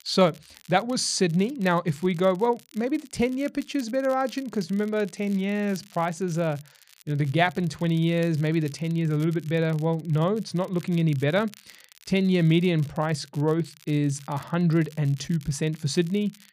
So that was Sydney. Now if we go, well maybe the 10-year picture is better, Arjun, because remember 10 years prices are, you know, the gap in 20 years, maybe the 10 years are a little bit better. Well no, it's not looking any better. 10-year median price growth is 102% for Sydney